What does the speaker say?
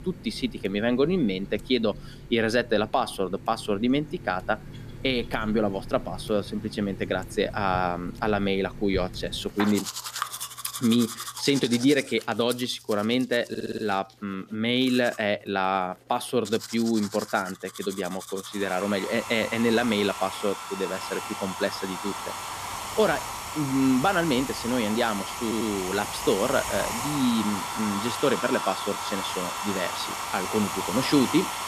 tutti i siti che mi vengono in mente, chiedo il reset della password, password dimenticata e cambio la vostra password semplicemente grazie a, alla mail a cui ho accesso. Quindi mi sento di dire che ad oggi sicuramente la mail è la password più importante che dobbiamo considerare, o meglio, è, è nella mail la password che deve essere più complessa di tutte. Ora, banalmente, se noi andiamo sull'App Store, eh, di mh, gestori per le password ce ne sono diversi, alcuni più conosciuti,